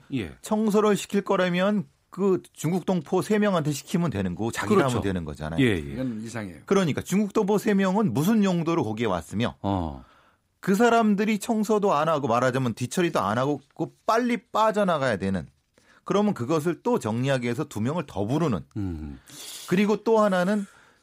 예. 청소를 시킬 거라면 그 중국 동포 세명한테 시키면 되는 거고 자기라면 그렇죠. 되는 거잖아요. 이건 예, 예. 그러니까 이상해요. 그러니까 중국 동포 세명은 무슨 용도로 거기에 왔으며 어. 그 사람들이 청소도 안 하고 말하자면 뒤처리도안 하고 그 빨리 빠져나가야 되는 그러면 그것을 또 정리하기 위해서 두명을더 부르는 음. 그리고 또 하나는